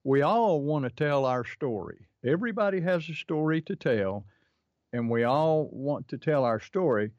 we all want to tell our story. Everybody has a story to tell, and we all want to tell our story,